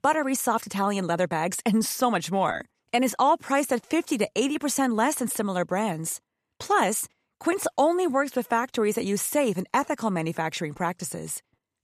buttery soft Italian leather bags, and so much more. And is all priced at 50 to 80% less than similar brands. Plus, Quince only works with factories that use safe and ethical manufacturing practices.